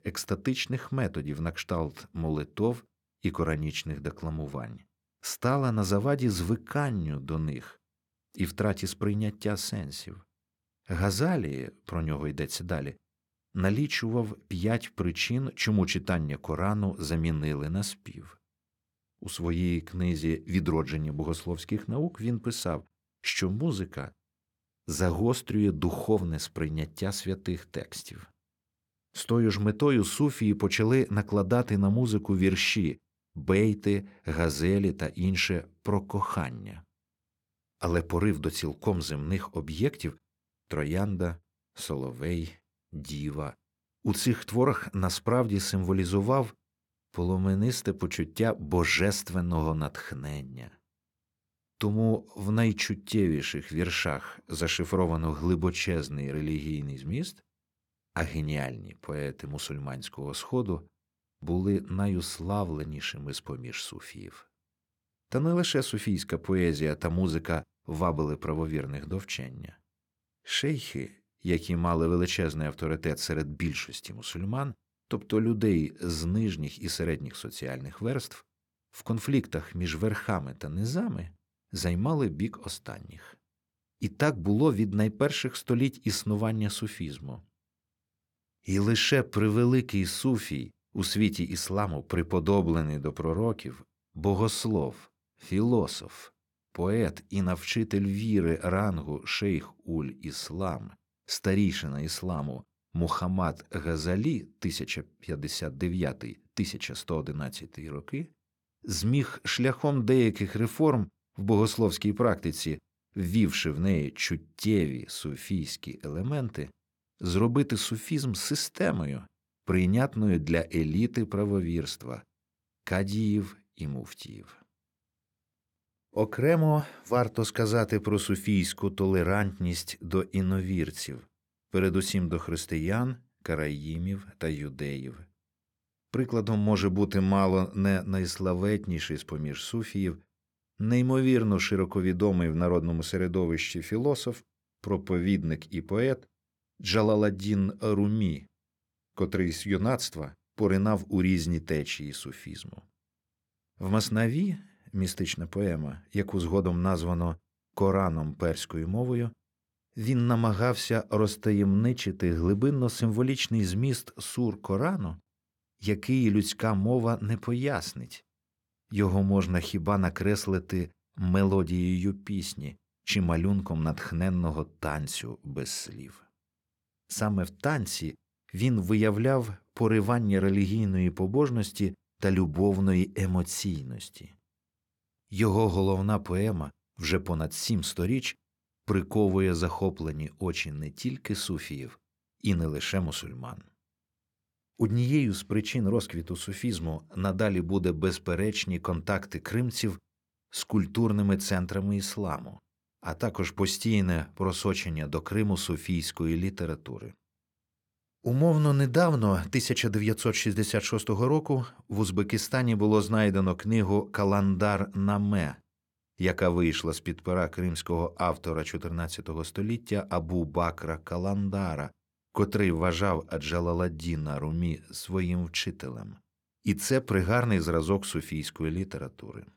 екстатичних методів на кшталт молитов і коранічних декламувань, стала на заваді звиканню до них і втраті сприйняття сенсів. Газалі про нього йдеться далі налічував п'ять причин, чому читання Корану замінили на спів. У своїй книзі Відродження богословських наук він писав, що музика загострює духовне сприйняття святих текстів. З тою ж метою Суфії почали накладати на музику вірші бейти, газелі та інше про кохання, але порив до цілком земних об'єктів. Троянда, Соловей, діва у цих творах насправді символізував полуменисте почуття божественного натхнення. Тому в найчуттєвіших віршах зашифровано глибочезний релігійний зміст, а геніальні поети мусульманського Сходу були найуславленішими з поміж суфів. Та не лише суфійська поезія та музика вабили правовірних до вчення. Шейхи, які мали величезний авторитет серед більшості мусульман, тобто людей з нижніх і середніх соціальних верств, в конфліктах між верхами та низами, займали бік останніх. І так було від найперших століть існування суфізму. І лише превеликий суфій у світі ісламу, приподоблений до пророків, богослов, філософ. Поет і навчитель віри рангу шейх уль Іслам, старішина ісламу Мухаммад Газалі 1059 1111 роки, зміг шляхом деяких реформ в богословській практиці, ввівши в неї чуттєві суфійські елементи, зробити суфізм системою, прийнятною для еліти правовірства Кадіїв і Муфтіїв. Окремо варто сказати про суфійську толерантність до іновірців, передусім до християн, караїмів та юдеїв. Прикладом може бути мало не найславетніший з поміж суфіїв, неймовірно широковідомий в народному середовищі філософ, проповідник і поет Джалаладдін Румі, котрий з юнацтва поринав у різні течії суфізму, в Маснаві… Містична поема, яку згодом названо Кораном перською мовою, він намагався розтаємничити глибинно символічний зміст сур Корану, який людська мова не пояснить його можна хіба накреслити мелодією пісні чи малюнком натхненного танцю без слів. Саме в танці він виявляв поривання релігійної побожності та любовної емоційності. Його головна поема вже понад сім сторіч приковує захоплені очі не тільки суфіїв, і не лише мусульман. Однією з причин розквіту суфізму надалі буде безперечні контакти кримців з культурними центрами ісламу, а також постійне просочення до Криму суфійської літератури. Умовно недавно, 1966 року, в Узбекистані було знайдено книгу Каландар Наме, яка вийшла з під пера кримського автора 14 століття Абу Бакра Каландара, котрий вважав Джаладіна Румі своїм вчителем, і це пригарний зразок суфійської літератури.